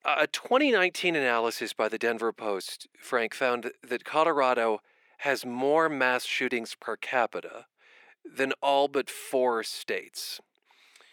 a 2019 analysis by the Denver Post, Frank, found that Colorado has more mass shootings per capita than all but four states.